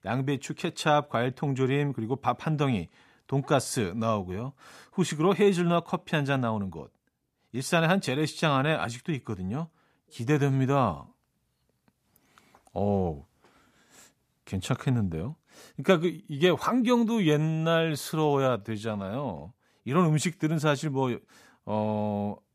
양배추, 케찹, 과일 통조림, 그리고 밥한 덩이, 돈가스 나오고요. 후식으로 헤이즐넛 커피 한잔 나오는 곳. 일산의 한 재래시장 안에 아직도 있거든요. 기대됩니다. 어, 괜찮겠는데요? 그러니까, 그 이게 환경도 옛날스러워야 되잖아요. 이런 음식들은 사실 뭐, 어,